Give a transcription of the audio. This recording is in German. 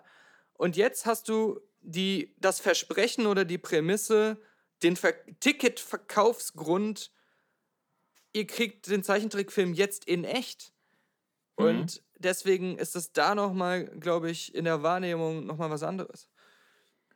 Und jetzt hast du die, das Versprechen oder die Prämisse, den Ver- Ticketverkaufsgrund ihr kriegt den Zeichentrickfilm jetzt in echt. Mhm. Und deswegen ist das da nochmal, glaube ich, in der Wahrnehmung nochmal was anderes.